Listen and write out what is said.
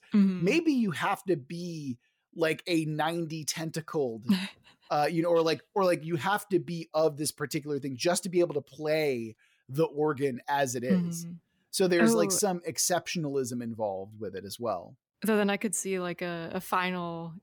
maybe you have to be like a 90 tentacled uh, you know or like or like you have to be of this particular thing just to be able to play the organ as it is mm-hmm. so there's oh. like some exceptionalism involved with it as well so then i could see like a, a final